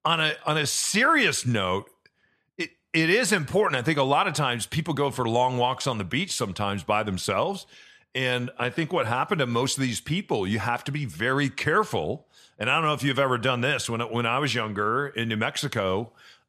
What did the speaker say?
On a on a serious note, it is important. I think a lot of times people go for long walks on the beach sometimes by themselves. And I think what happened to most of these people, you have to be very careful. And I don't know if you've ever done this. When, when I was younger in New Mexico,